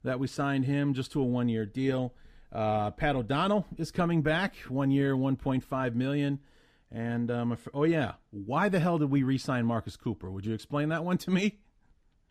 that we signed him just to a one year deal. Uh Pat O'Donnell is coming back. One year one point five million. And um, oh yeah. Why the hell did we re-sign Marcus Cooper? Would you explain that one to me?